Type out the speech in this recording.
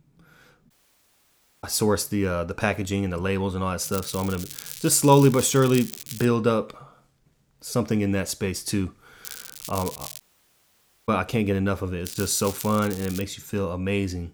I sourced the uh, the packaging and the labels and all that stuff. So I'm gonna just slowly but surely build up something in that space too. Um, but I can't get enough of it. It's just so fun, and it makes you feel amazing.